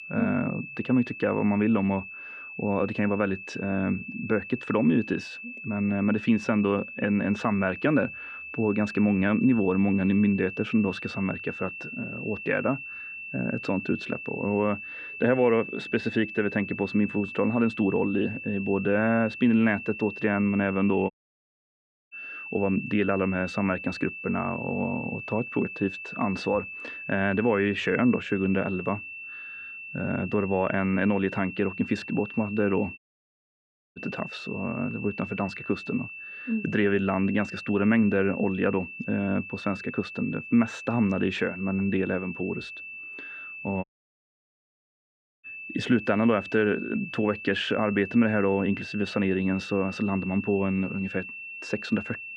Mm. Ehm, det kan man ju tycka vad man vill om och, och det kan ju vara väldigt ehm, böket för dem givetvis. Men, men det finns ändå en, en samverkan där på ganska många nivåer, många myndigheter som då ska samverka för att äh, åtgärda äh, ett sådant utsläpp. Och det här var då specifikt det vi tänker på som Infocentralen hade en stor roll i, i, både spindelnätet återigen men även då att och var, dela alla de här samverkansgrupperna och, och ta ett proaktivt ansvar. Äh, det var ju i då 2011, äh, då det var en, en oljetanker och en fiskebåt ut ett havs och det var utanför danska kusten. Det mm. drev i land ganska stora mängder olja då, eh, på svenska kusten. Det mesta hamnade i körn men en del även på Orust. Och, I slutändan, då, efter två veckors arbete med det här då, inklusive saneringen, så, så landar man på en, ungefär